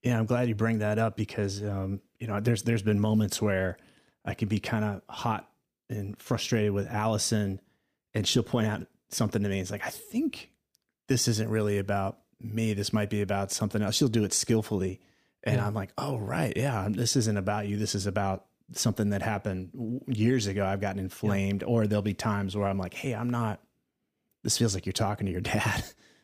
yeah i'm glad you bring that up because um you know there's there's been moments where i could be kind of hot and frustrated with Allison, and she'll point out something to me. It's like I think this isn't really about me. This might be about something else. She'll do it skillfully, and yeah. I'm like, Oh right, yeah, this isn't about you. This is about something that happened years ago. I've gotten inflamed. Yeah. Or there'll be times where I'm like, Hey, I'm not. This feels like you're talking to your dad,